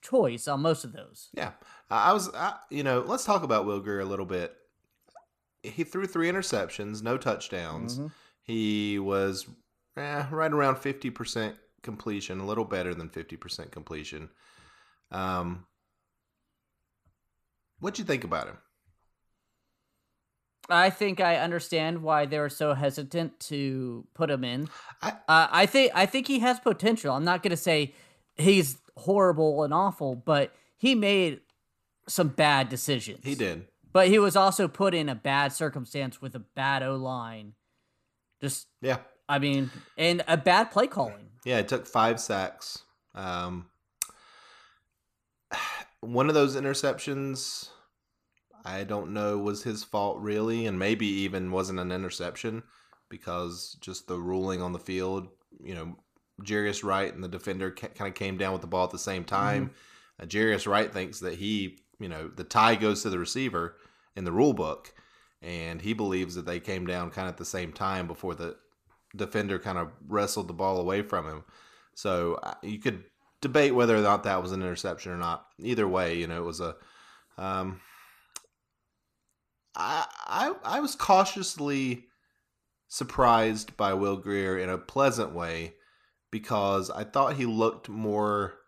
choice on most of those. Yeah, I was. You know, let's talk about Will Greer a little bit. He threw three interceptions, no touchdowns. Mm -hmm. He was eh, right around fifty percent completion, a little better than fifty percent completion. Um, what'd you think about him? I think I understand why they were so hesitant to put him in. I, uh, I think I think he has potential. I'm not going to say he's horrible and awful, but he made some bad decisions. He did. But he was also put in a bad circumstance with a bad O-line. Just Yeah. I mean, and a bad play calling. Yeah, it took five sacks. Um one of those interceptions i don't know was his fault really and maybe even wasn't an interception because just the ruling on the field you know jarius wright and the defender kind of came down with the ball at the same time mm. uh, jarius wright thinks that he you know the tie goes to the receiver in the rule book and he believes that they came down kind of at the same time before the defender kind of wrestled the ball away from him so uh, you could debate whether or not that was an interception or not either way you know it was a um I I was cautiously surprised by Will Greer in a pleasant way because I thought he looked more